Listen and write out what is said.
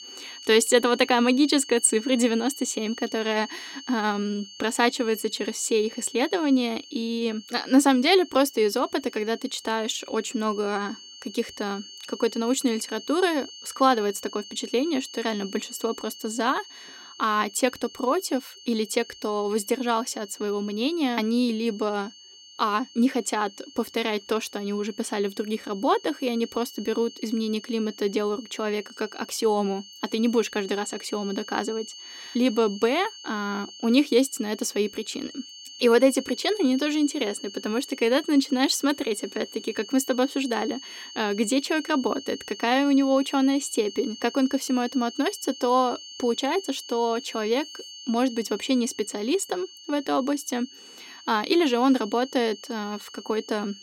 То есть это вот такая магическая цифра 97, которая эм, просачивается через все их исследования и на, на самом деле просто из опыта, когда ты читаешь очень много каких-то какой-то научной литературы, складывается такое впечатление, что реально большинство просто за, а те, кто против или те, кто воздержался от своего мнения, они либо а, не хотят повторять то, что они уже писали в других работах, и они просто берут изменение климата, делают человека как аксиому, а ты не будешь каждый раз аксиому доказывать. Либо Б, а, у них есть на это свои причины. И вот эти причины, они тоже интересны, потому что когда ты начинаешь смотреть, опять-таки, как мы с тобой обсуждали, где человек работает, какая у него ученая степень, как он ко всему этому относится, то получается, что человек может быть, вообще не специалистом в этой области, или же он работает в какой-то